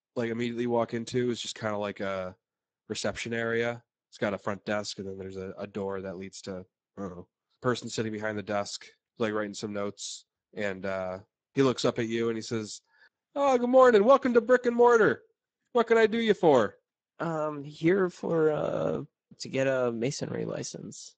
like immediately walk into is just kind of like a reception area it's got a front desk and then there's a, a door that leads to I don't know, a person sitting behind the desk like writing some notes and uh, he looks up at you and he says oh good morning welcome to brick and mortar what can i do you for i um, here for uh to get a masonry license